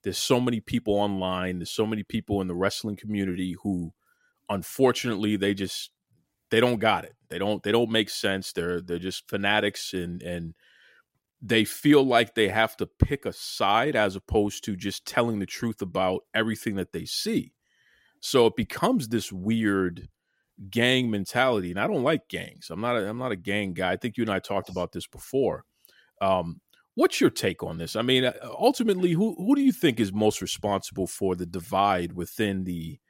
there's so many people online there's so many people in the wrestling community who unfortunately they just they don't got it they don't they don't make sense they're they're just fanatics and and they feel like they have to pick a side as opposed to just telling the truth about everything that they see so it becomes this weird gang mentality and i don't like gangs i'm not a, I'm not a gang guy i think you and i talked about this before um, what's your take on this i mean ultimately who, who do you think is most responsible for the divide within the